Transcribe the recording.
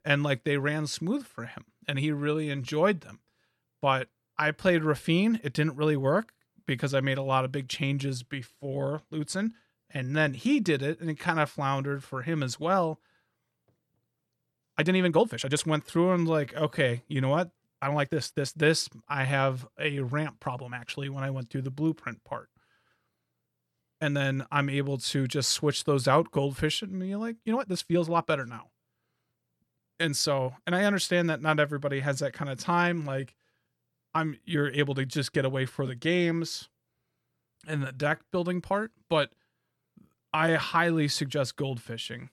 and like they ran smooth for him, and he really enjoyed them. But I played Rafine. It didn't really work because I made a lot of big changes before Lutzen. And then he did it, and it kind of floundered for him as well. I didn't even goldfish. I just went through and, like, okay, you know what? I don't like this, this, this. I have a ramp problem actually. When I went through the blueprint part, and then I'm able to just switch those out, goldfish it, and be like, you know what, this feels a lot better now. And so, and I understand that not everybody has that kind of time. Like, I'm, you're able to just get away for the games, and the deck building part. But I highly suggest goldfishing.